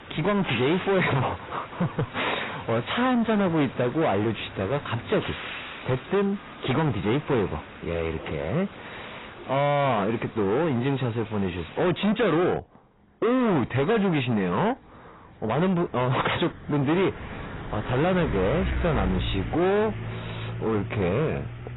기광 DJ f o r e v 차 한잔하고 있다고 알려주시다가 갑자기 대뜸 기광 DJ f o r e v e 예, 이렇게. 어, 이렇게 또 인증샷을 보내주셨습니다. 어, 진짜로! 오, 대가족이시네요. 많은 분, 어, 가족분들이 어, 단란하게 식사 나누시고, 어, 이렇게